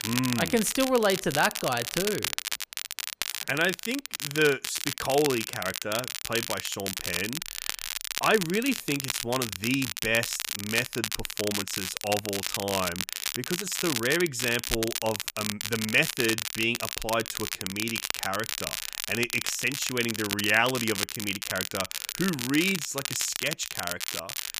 Mm. I can still relate to that guy too. And I think the Spicoli character, played by Sean Penn. I really think it's one of the best method performances of all time because it's the rare example of um, the method being applied to a comedic character and it accentuating the reality of a comedic character who reads like a sketch character.